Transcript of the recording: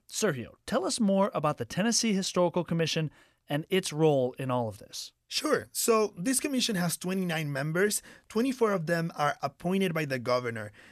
Sergio, tell us more about the Tennessee Historical Commission. And its role in all of this? Sure. So, this commission has 29 members. 24 of them are appointed by the governor,